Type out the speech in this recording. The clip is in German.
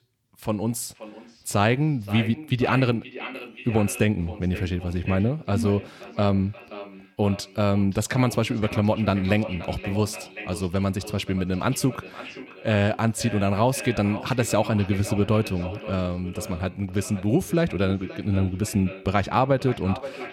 von uns zeigen, wie, wie, wie die anderen über uns denken, wenn ihr versteht, was ich meine. Also mhm. ähm, und ähm, das kann man zum Beispiel über Klamotten dann lenken, auch bewusst. Also wenn man sich zum Beispiel mit einem Anzug äh, anzieht und dann rausgeht, dann hat das ja auch eine gewisse Bedeutung, ähm, dass man halt einen gewissen Beruf vielleicht oder in einem gewissen Bereich arbeitet und